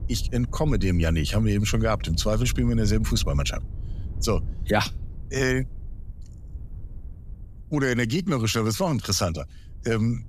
ich entkomme dem ja nicht, haben wir eben schon gehabt. Im Zweifel spielen wir in derselben Fußballmannschaft. So. Ja. Äh, oder in der gegnerischen, das ist noch interessanter. Ähm,